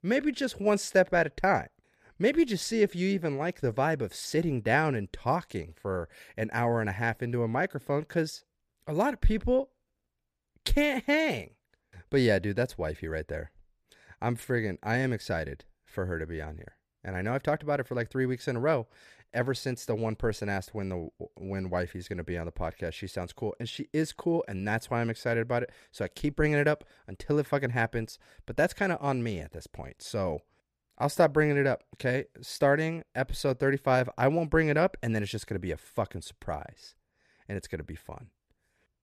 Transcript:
maybe just one step at a time. Maybe just see if you even like the vibe of sitting down and talking for an hour and a half into a microphone, because a lot of people can't hang but yeah dude that's wifey right there i'm friggin' i am excited for her to be on here and i know i've talked about it for like three weeks in a row ever since the one person asked when the when wifey's gonna be on the podcast she sounds cool and she is cool and that's why i'm excited about it so i keep bringing it up until it fucking happens but that's kind of on me at this point so i'll stop bringing it up okay starting episode 35 i won't bring it up and then it's just gonna be a fucking surprise and it's gonna be fun